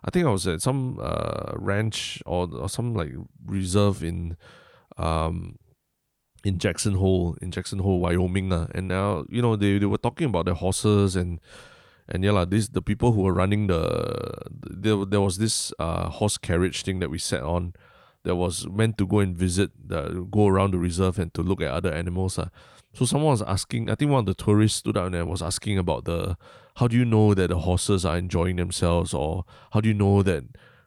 I think I was at some uh, ranch or or some like reserve in um in Jackson Hole. In Jackson Hole, Wyoming. Uh, and now, uh, you know, they they were talking about the horses and and yeah like this the people who were running the there, there was this uh, horse carriage thing that we sat on that was meant to go and visit the, go around the reserve and to look at other animals uh. so someone was asking i think one of the tourists stood out and was asking about the how do you know that the horses are enjoying themselves or how do you know that